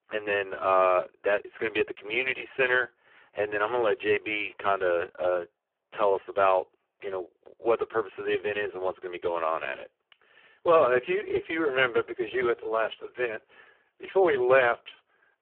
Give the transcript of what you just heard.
and then uh, that it's gonna be at the community center. And then I'm gonna let JB kind of. Uh, Tell us about you know what the purpose of the event is and what's going to be going on at it. Well, if you if you remember, because you were at the last event before we left,